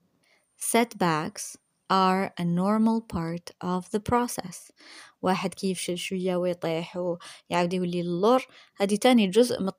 setbacks are a normal part of the process واحد كيفشل شوية ويطيح ويعاود يولي اللور هذه تاني جزء من